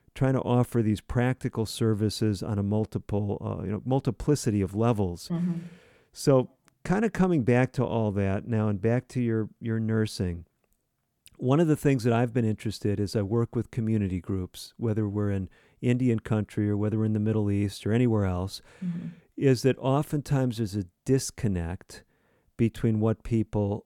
trying to offer these practical services on a multiple uh, you know multiplicity of levels. Mm-hmm. So kind of coming back to all that now and back to your your nursing, one of the things that I've been interested in is I work with community groups, whether we're in Indian country or whether we're in the Middle East or anywhere else. Mm-hmm. Is that oftentimes there's a disconnect between what people